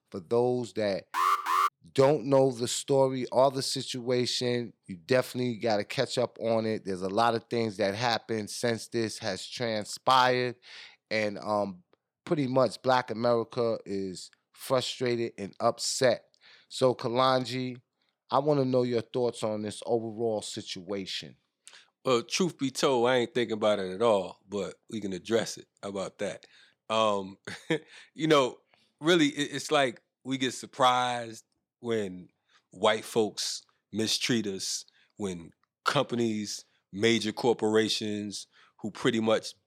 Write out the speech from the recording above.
For those that don't know the story or the situation, you definitely gotta catch up on it. There's a lot of things that happened since this has transpired. And um, pretty much, Black America is frustrated and upset. So, Kalonji, I want to know your thoughts on this overall situation. Well, truth be told, I ain't thinking about it at all. But we can address it about that. Um, you know, really, it's like we get surprised when white folks mistreat us, when companies, major corporations who pretty much